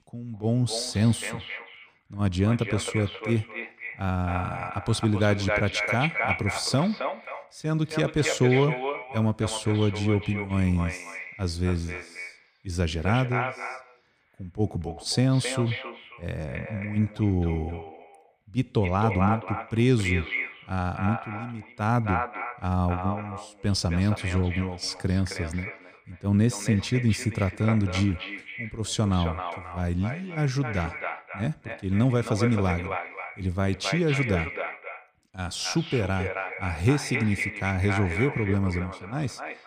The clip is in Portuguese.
com bom senso. Não adianta a pessoa ter a, a possibilidade de praticar a profissão, sendo que a pessoa é uma pessoa de opiniões às vezes exageradas, com pouco bom senso. É, muito bitolado, muito preso, a, muito limitado a alguns pensamentos ou algumas crenças, né? Então, nesse sentido, em se tratando de um profissional que vai lhe ajudar, né? Porque ele não vai fazer milagre, ele vai te ajudar a superar, a ressignificar, a resolver problemas emocionais,